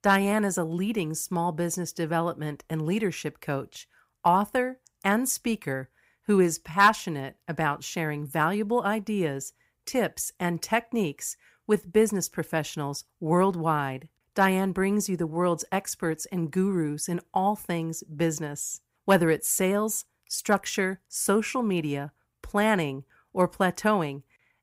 Diane is a leading small business development and leadership coach, author, and speaker who is passionate about sharing valuable ideas, tips, and techniques with business professionals worldwide. Diane brings you the world's experts and gurus in all things business, whether it's sales, structure, social media, planning, or plateauing,